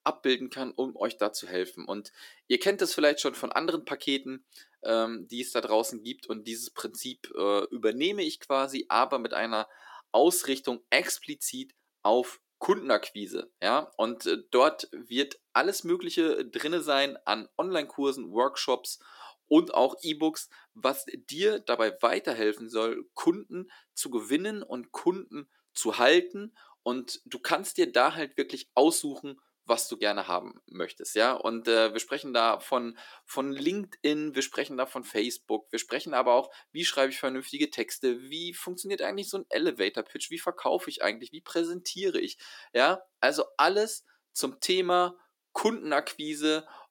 abbilden kann, um euch da zu helfen? Und ihr kennt das vielleicht schon von anderen Paketen, die es da draußen gibt. Und dieses Prinzip übernehme ich quasi, aber mit einer Ausrichtung explizit auf Kundenakquise. Ja, und dort wird alles Mögliche drin sein an Online-Kursen, Workshops. Und auch E-Books, was dir dabei weiterhelfen soll, Kunden zu gewinnen und Kunden zu halten. Und du kannst dir da halt wirklich aussuchen, was du gerne haben möchtest. Ja, und äh, wir sprechen da von, von LinkedIn. Wir sprechen da von Facebook. Wir sprechen aber auch, wie schreibe ich vernünftige Texte? Wie funktioniert eigentlich so ein Elevator Pitch? Wie verkaufe ich eigentlich? Wie präsentiere ich? Ja, also alles zum Thema Kundenakquise.